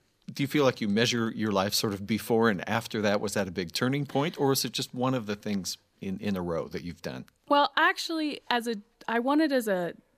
do you feel like you measure your life sort of before and after that was that a big turning point or is it just one of the things in, in a row that you've done well actually as a i wanted as a